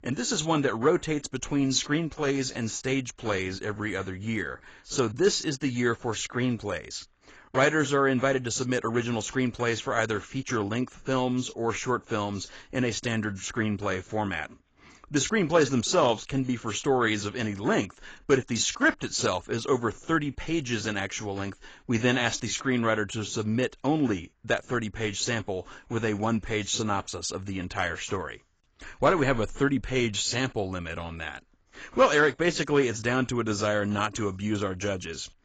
And this is one that rotates between screenplays and stage plays every other year. So this is the year for screenplays. Writers are invited to submit original screenplays for either feature-length films or short films in a standard screenplay format. The screenplays themselves can be for stories of any length, but if the script itself is over 30 pages in actual length, we then ask the screenwriter to submit only that 30 page sample with a one page synopsis of the entire story. Why do we have a 30 page sample limit on that? Well, Eric, basically it's down to a desire not to abuse our judges.